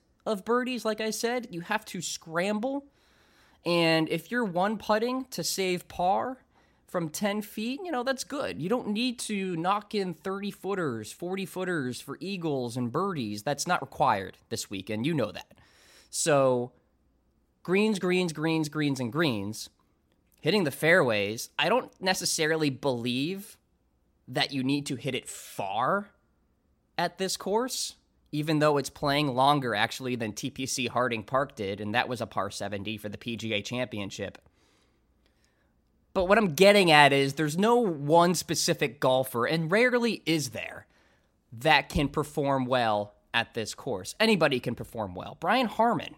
of birdies, like I said, you have to scramble. And if you're one putting to save par from 10 feet, you know, that's good. You don't need to knock in 30 footers, 40 footers for Eagles and birdies. That's not required this weekend. You know that. So greens, greens, greens, greens, and greens hitting the fairways. I don't necessarily believe that you need to hit it far at this course. Even though it's playing longer actually than TPC Harding Park did, and that was a par 70 for the PGA Championship. But what I'm getting at is there's no one specific golfer, and rarely is there, that can perform well at this course. Anybody can perform well. Brian Harmon